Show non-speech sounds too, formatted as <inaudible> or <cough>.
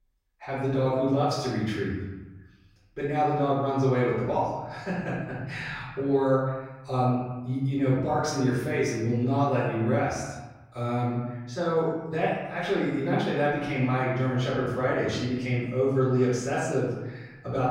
have the dog who loves to retrieve but now the dog runs away with the ball <laughs> or um, you, you know barks in your face and will not let you rest um, So that actually, eventually, that became my German Shepherd Friday. She became overly obsessive about